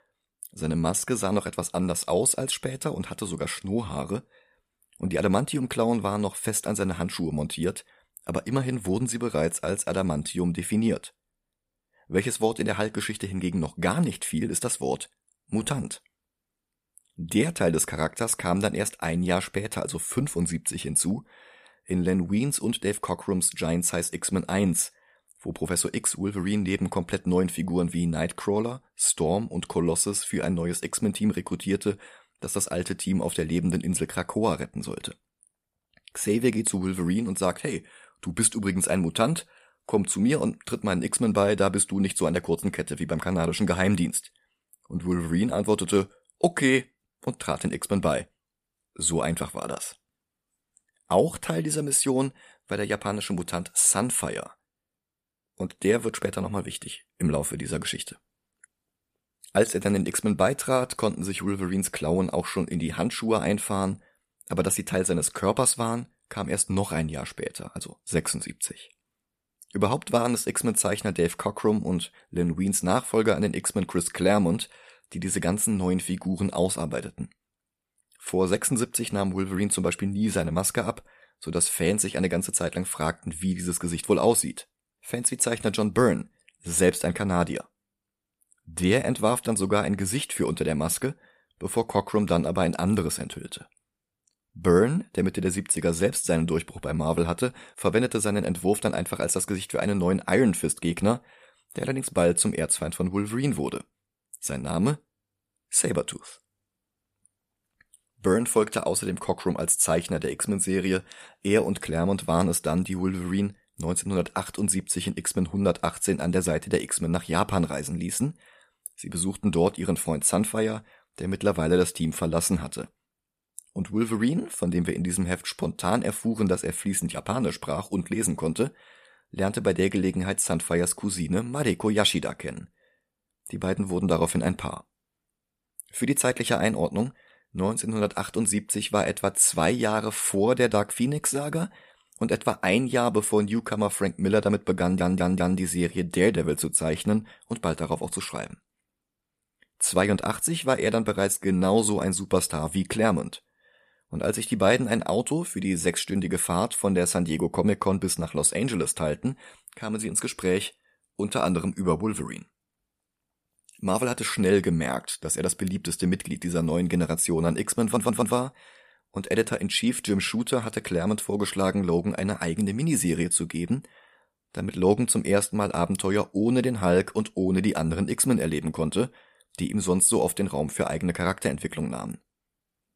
Seine Maske sah noch etwas anders aus als später und hatte sogar Schnurrhaare. Und die Adamantiumklauen waren noch fest an seine Handschuhe montiert, aber immerhin wurden sie bereits als Adamantium definiert. Welches Wort in der Haltgeschichte hingegen noch gar nicht fiel, ist das Wort mutant. Der Teil des Charakters kam dann erst ein Jahr später, also 75 hinzu, in Len Weens und Dave Cockrums Giant Size X-Men 1, wo Professor X Wolverine neben komplett neuen Figuren wie Nightcrawler, Storm und Colossus für ein neues X-Men-Team rekrutierte, das das alte Team auf der lebenden Insel Krakoa retten sollte. Xavier geht zu Wolverine und sagt, hey, du bist übrigens ein Mutant, komm zu mir und tritt meinen X-Men bei, da bist du nicht so an der kurzen Kette wie beim kanadischen Geheimdienst. Und Wolverine antwortete, okay. Und trat den X-Men bei. So einfach war das. Auch Teil dieser Mission war der japanische Mutant Sunfire. Und der wird später nochmal wichtig im Laufe dieser Geschichte. Als er dann den X-Men beitrat, konnten sich Wolverines Klauen auch schon in die Handschuhe einfahren, aber dass sie Teil seines Körpers waren, kam erst noch ein Jahr später, also 76. Überhaupt waren es X-Men-Zeichner Dave Cockrum und Lynn Wiens Nachfolger an den X-Men Chris Claremont, die diese ganzen neuen Figuren ausarbeiteten. Vor 76 nahm Wolverine zum Beispiel nie seine Maske ab, so dass Fans sich eine ganze Zeit lang fragten, wie dieses Gesicht wohl aussieht. Fans wie Zeichner John Byrne, selbst ein Kanadier. Der entwarf dann sogar ein Gesicht für unter der Maske, bevor Cockrum dann aber ein anderes enthüllte. Byrne, der Mitte der 70er selbst seinen Durchbruch bei Marvel hatte, verwendete seinen Entwurf dann einfach als das Gesicht für einen neuen Iron Fist Gegner, der allerdings bald zum Erzfeind von Wolverine wurde. Sein Name? Sabertooth. Byrne folgte außerdem Cockrum als Zeichner der X-Men-Serie. Er und Claremont waren es dann, die Wolverine 1978 in X-Men 118 an der Seite der X-Men nach Japan reisen ließen. Sie besuchten dort ihren Freund Sunfire, der mittlerweile das Team verlassen hatte. Und Wolverine, von dem wir in diesem Heft spontan erfuhren, dass er fließend Japanisch sprach und lesen konnte, lernte bei der Gelegenheit Sunfires Cousine Mareko Yashida kennen. Die beiden wurden daraufhin ein Paar. Für die zeitliche Einordnung, 1978 war etwa zwei Jahre vor der Dark Phoenix Saga und etwa ein Jahr bevor Newcomer Frank Miller damit begann, die Serie Daredevil zu zeichnen und bald darauf auch zu schreiben. 82 war er dann bereits genauso ein Superstar wie Claremont. Und als sich die beiden ein Auto für die sechsstündige Fahrt von der San Diego Comic Con bis nach Los Angeles teilten, kamen sie ins Gespräch unter anderem über Wolverine. Marvel hatte schnell gemerkt, dass er das beliebteste Mitglied dieser neuen Generation an X-Men war, und Editor in Chief Jim Shooter hatte Claremont vorgeschlagen, Logan eine eigene Miniserie zu geben, damit Logan zum ersten Mal Abenteuer ohne den Hulk und ohne die anderen X-Men erleben konnte, die ihm sonst so oft den Raum für eigene Charakterentwicklung nahmen.